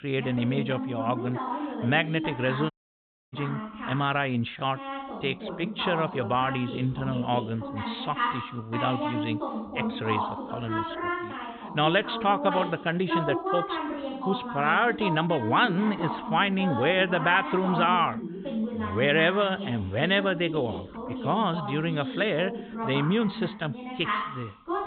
an image of your organ magnetic resonance imaging mri in short takes picture of your body's internal organs and soft tissue without using x-rays or colonoscopy now let's talk about the condition that folks whose priority number one is finding where the bathrooms are wherever and whenever they go out because during a flare the immune system kicks the